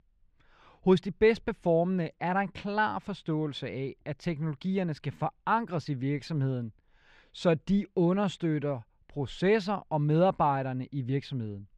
Hos de bedst performende er der en klar forståelse af, at teknologierne skal forankres i virksomheden, så de understøtter processer og medarbejderne i virksomheden.